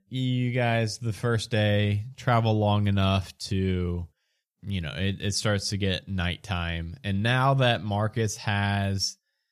uh, you guys the first day travel long enough to you know, it, it starts to get nighttime. And now that Marcus has